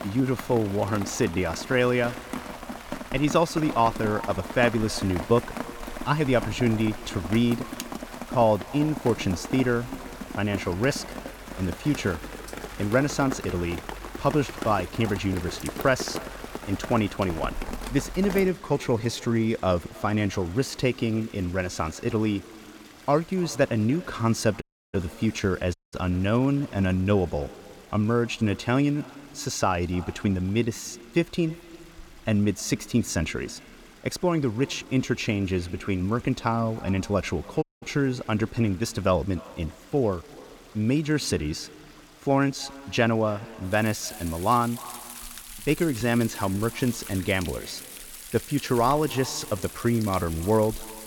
beautiful, warm Sydney, Australia. And he's also the author of a fabulous new book I had the opportunity to read called In Fortunes Theater Financial Risk and the Future in Renaissance Italy, published by Cambridge University Press in 2021. This innovative cultural history of financial risk taking in Renaissance Italy argues that a new concept of the future as unknown and unknowable emerged in Italian society between the mid 15th. And mid 16th centuries, exploring the rich interchanges between mercantile and intellectual cultures underpinning this development in four major cities Florence, Genoa, Venice, and Milan, Baker examines how merchants and gamblers, the futurologists of the pre modern world,